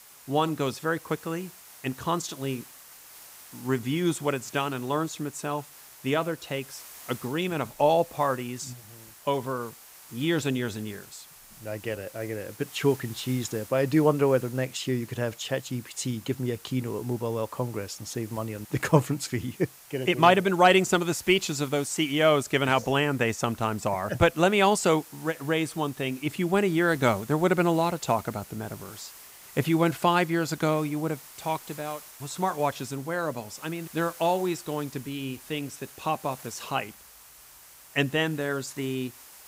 One goes very quickly and constantly reviews what it's done and learns from itself, the other takes agreement of all parties mm-hmm. over years and years and years. I get it. I get it. A bit chalk and cheese there, but I do wonder whether next year you could have ChatGPT give me a keynote at Mobile World Congress and save money on the conference fee. it green. might have been writing some of the speeches of those CEOs, given how bland they sometimes are. but let me also ra- raise one thing: if you went a year ago, there would have been a lot of talk about the metaverse. If you went five years ago, you would have talked about well, smartwatches and wearables. I mean, there are always going to be things that pop up as hype, and then there's the